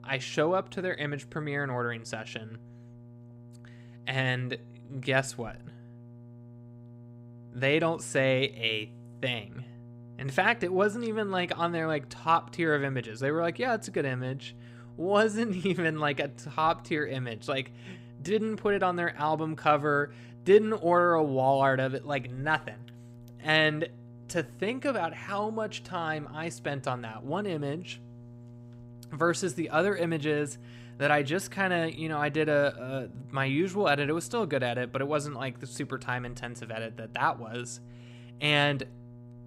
I show up to their image premiere and ordering session and guess what? They don't say a thing. In fact, it wasn't even like on their like top tier of images. They were like, "Yeah, it's a good image." Wasn't even like a top tier image. Like didn't put it on their album cover, didn't order a wall art of it, like nothing and to think about how much time i spent on that one image versus the other images that i just kind of you know i did a, a my usual edit it was still a good edit but it wasn't like the super time intensive edit that that was and